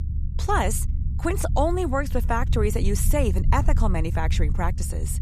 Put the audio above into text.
Plus, Quince only works with factories that use safe and ethical manufacturing practices.